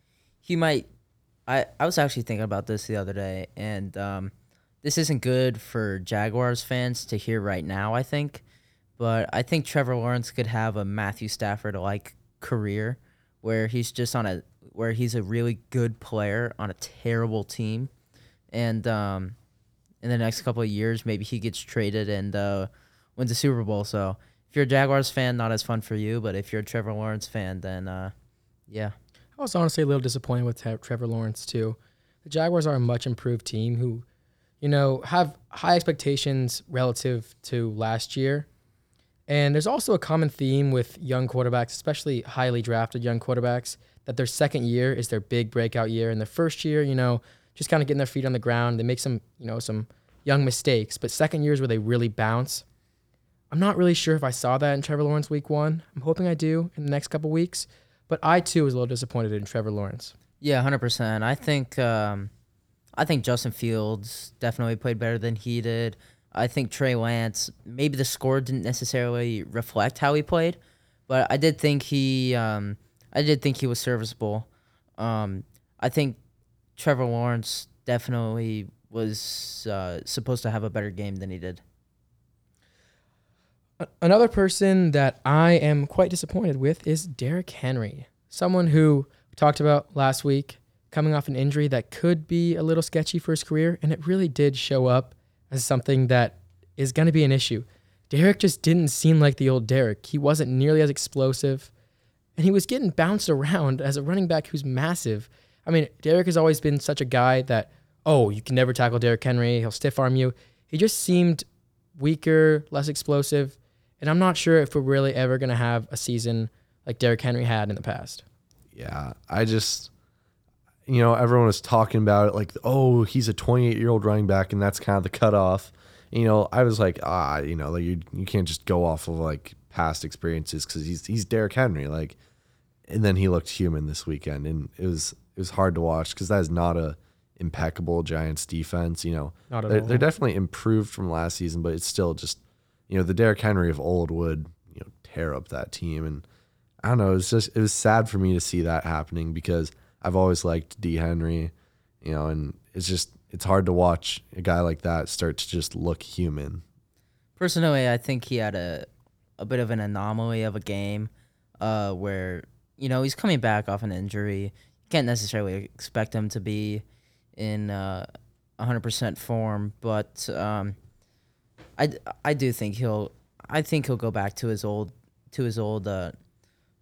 he might. I, I was actually thinking about this the other day, and um, this isn't good for Jaguars fans to hear right now. I think, but I think Trevor Lawrence could have a Matthew Stafford-like career, where he's just on a where he's a really good player on a terrible team, and um, in the next couple of years, maybe he gets traded and uh, wins a Super Bowl. So. If you're a Jaguars fan not as fun for you but if you're a Trevor Lawrence fan then uh, yeah I was honestly a little disappointed with Te- Trevor Lawrence too the Jaguars are a much improved team who you know have high expectations relative to last year and there's also a common theme with young quarterbacks especially highly drafted young quarterbacks that their second year is their big breakout year and the first year you know just kind of getting their feet on the ground they make some you know some young mistakes but second year is where they really bounce I'm not really sure if I saw that in Trevor Lawrence week one. I'm hoping I do in the next couple weeks, but I too was a little disappointed in Trevor Lawrence. Yeah, 100. I think um, I think Justin Fields definitely played better than he did. I think Trey Lance maybe the score didn't necessarily reflect how he played, but I did think he um, I did think he was serviceable. Um, I think Trevor Lawrence definitely was uh, supposed to have a better game than he did. Another person that I am quite disappointed with is Derrick Henry. Someone who we talked about last week coming off an injury that could be a little sketchy for his career, and it really did show up as something that is going to be an issue. Derrick just didn't seem like the old Derrick. He wasn't nearly as explosive, and he was getting bounced around as a running back who's massive. I mean, Derrick has always been such a guy that, oh, you can never tackle Derrick Henry, he'll stiff arm you. He just seemed weaker, less explosive. And I'm not sure if we're really ever gonna have a season like Derrick Henry had in the past. Yeah, I just, you know, everyone was talking about it like, oh, he's a 28 year old running back, and that's kind of the cutoff. And, you know, I was like, ah, you know, like you, you can't just go off of like past experiences because he's he's Derrick Henry. Like, and then he looked human this weekend, and it was it was hard to watch because that is not a impeccable Giants defense. You know, not at they're, all. they're definitely improved from last season, but it's still just. You know the Derrick Henry of old would, you know, tear up that team, and I don't know. It's just it was sad for me to see that happening because I've always liked D. Henry, you know, and it's just it's hard to watch a guy like that start to just look human. Personally, I think he had a, a bit of an anomaly of a game uh, where you know he's coming back off an injury. You can't necessarily expect him to be in a hundred percent form, but. um I, I do think he'll I think he'll go back to his old to his old uh,